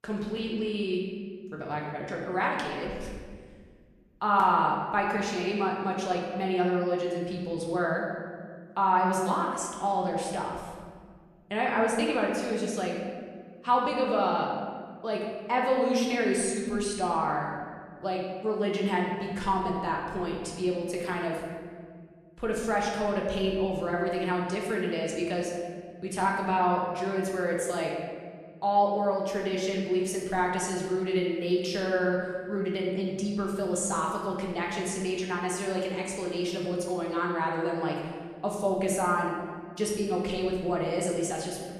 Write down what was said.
completely for lack of a better term eradicated uh, by christianity much like many other religions and peoples were uh, it was lost all their stuff and I, I was thinking about it too it was just like how big of a like evolutionary superstar like religion had become at that point to be able to kind of put a fresh coat of paint over everything and how different it is. Because we talk about druids where it's like all oral tradition, beliefs, and practices rooted in nature, rooted in, in deeper philosophical connections to nature, not necessarily like an explanation of what's going on, rather than like a focus on just being okay with what is. At least that's just